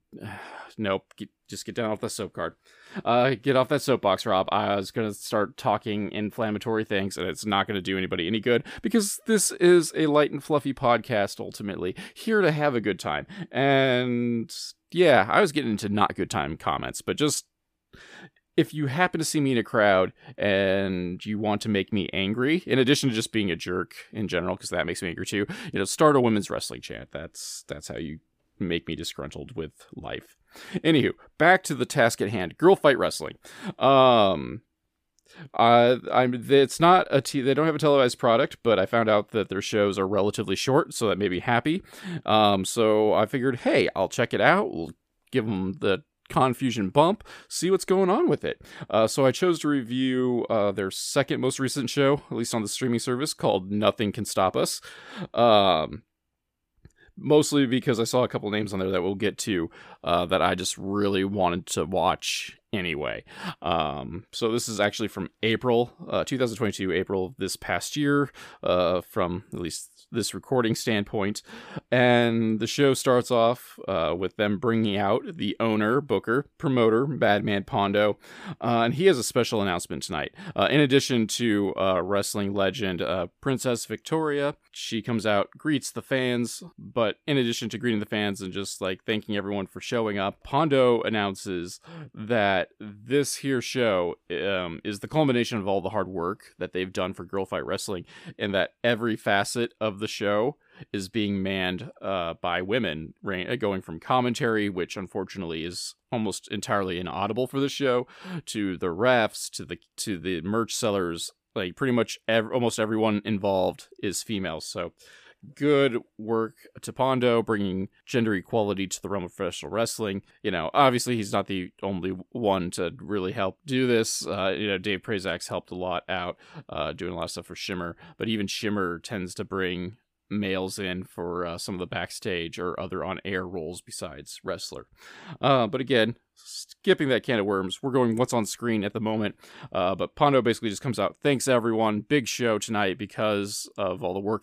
Uh, nope, get, just get down off the soap card, uh, get off that soapbox, Rob. I was gonna start talking inflammatory things, and it's not gonna do anybody any good because this is a light and fluffy podcast, ultimately, here to have a good time. And yeah, I was getting into not good time comments, but just. If you happen to see me in a crowd and you want to make me angry, in addition to just being a jerk in general, because that makes me angry too, you know, start a women's wrestling chant. That's that's how you make me disgruntled with life. Anywho, back to the task at hand. Girl fight wrestling. Um I, I'm, it's not a T te- they don't have a televised product, but I found out that their shows are relatively short, so that made me happy. Um, so I figured, hey, I'll check it out. We'll give them the Confusion bump, see what's going on with it. Uh, so, I chose to review uh, their second most recent show, at least on the streaming service, called Nothing Can Stop Us. Um, mostly because I saw a couple names on there that we'll get to uh, that I just really wanted to watch. Anyway, um, so this is actually from April uh, 2022, April of this past year, uh, from at least this recording standpoint, and the show starts off uh, with them bringing out the owner, Booker, promoter, Badman Pondo, uh, and he has a special announcement tonight. Uh, in addition to uh, wrestling legend uh, Princess Victoria, she comes out, greets the fans, but in addition to greeting the fans and just like thanking everyone for showing up, Pondo announces that. That this here show um, is the culmination of all the hard work that they've done for Girl Fight Wrestling, and that every facet of the show is being manned uh, by women, ran- going from commentary, which unfortunately is almost entirely inaudible for the show, to the refs, to the, to the merch sellers, like pretty much ev- almost everyone involved is female, so... Good work to Pondo bringing gender equality to the realm of professional wrestling. You know, obviously, he's not the only one to really help do this. Uh, you know, Dave Prazak's helped a lot out uh, doing a lot of stuff for Shimmer, but even Shimmer tends to bring. Males in for uh, some of the backstage or other on air roles besides wrestler. Uh, but again, skipping that can of worms, we're going what's on screen at the moment. Uh, but Pondo basically just comes out. Thanks everyone. Big show tonight because of all the